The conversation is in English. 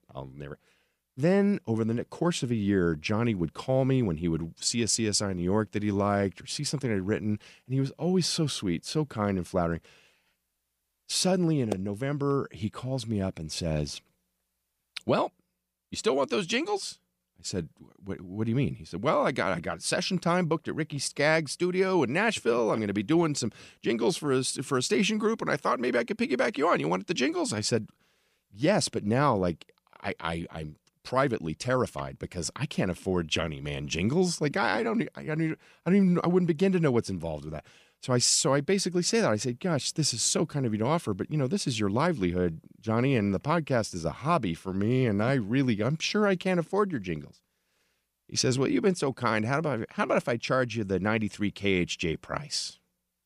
i'll never then over the course of a year johnny would call me when he would see a csi in new york that he liked or see something i'd written and he was always so sweet so kind and flattering Suddenly, in a November, he calls me up and says, "Well, you still want those jingles?" I said, what, "What do you mean?" He said, "Well, I got I got session time booked at Ricky Skaggs Studio in Nashville. I'm going to be doing some jingles for a for a station group, and I thought maybe I could piggyback you on. You wanted the jingles?" I said, "Yes," but now, like, I, I I'm privately terrified because I can't afford Johnny Man Jingles. Like, I I don't I, I don't even I wouldn't begin to know what's involved with that. So I, so I basically say that, I say, "Gosh, this is so kind of you to offer, but you know this is your livelihood, Johnny, and the podcast is a hobby for me, and I really I'm sure I can't afford your jingles." He says, "Well, you've been so kind. How about, how about if I charge you the 93 KHJ price?"